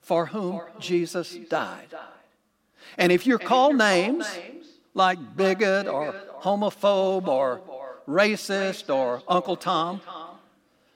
For whom Jesus died. And if you're called names like bigot or homophobe or racist or Uncle Tom,